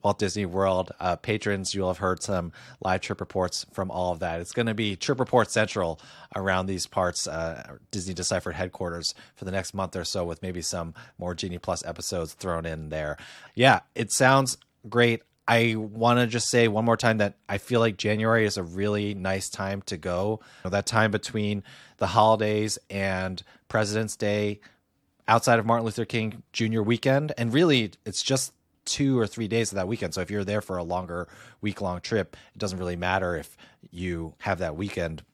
Walt Disney World. Uh, patrons, you will have heard some live trip reports from all of that. It's going to be trip report central around these parts, uh, Disney Deciphered headquarters, for the next month or so, with maybe some more Genie Plus episodes thrown in there. Yeah, it sounds. Great. I want to just say one more time that I feel like January is a really nice time to go. You know, that time between the holidays and President's Day outside of Martin Luther King Jr. weekend. And really, it's just two or three days of that weekend. So if you're there for a longer week long trip, it doesn't really matter if you have that weekend